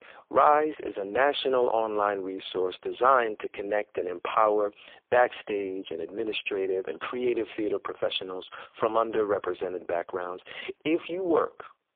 RISE is a national online resource designed to connect and empower backstage and administrative and creative theater professionals from underrepresented backgrounds. If you work